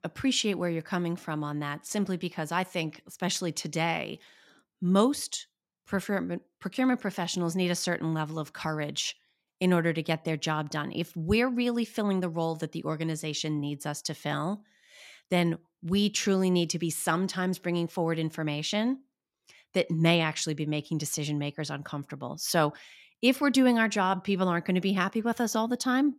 appreciate where you're coming from on that, simply because I think, especially today, most prefer- procurement professionals need a certain level of courage. In order to get their job done, if we're really filling the role that the organization needs us to fill, then we truly need to be sometimes bringing forward information that may actually be making decision makers uncomfortable. So if we're doing our job, people aren't going to be happy with us all the time,